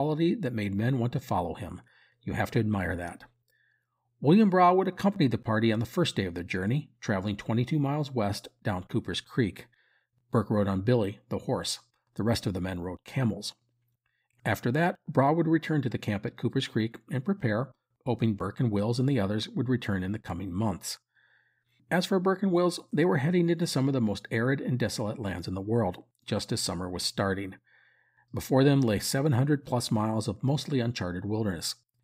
that made men want to follow him. You have to admire that. William Brahe would accompany the party on the first day of their journey, traveling 22 miles west down Cooper's Creek. Burke rode on Billy, the horse. The rest of the men rode camels. After that, Bra would return to the camp at Cooper's Creek and prepare, hoping Burke and Wills and the others would return in the coming months. As for Burke and Wills, they were heading into some of the most arid and desolate lands in the world, just as summer was starting. Before them lay 700 plus miles of mostly uncharted wilderness.